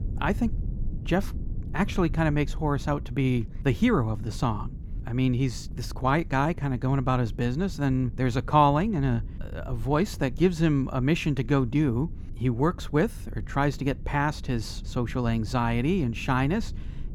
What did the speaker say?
I think Jeff actually kind of makes horace out to be the hero of the song i mean he's this quiet guy kind of going about his business then there's a calling and a, a voice that gives him a mission to go do he works with or tries to get past his social anxiety and shyness